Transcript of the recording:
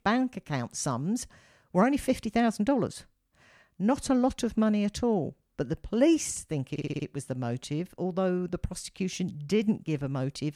bank account sums were only $50,000. Not a lot of money at all, but the police think it was the motive, although the prosecution didn't give a